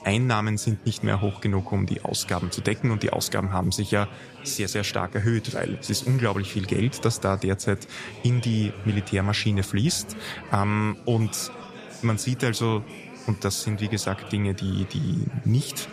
Einnahmen sind nicht mehr hoch genug, um die Ausgaben zu decken. Und die Ausgaben haben sich ja sehr, sehr stark erhöht, weil es ist unglaublich viel Geld, das da derzeit in die Militärmaschine fließt. Und man sieht also, und das sind wie gesagt Dinge, die, die nicht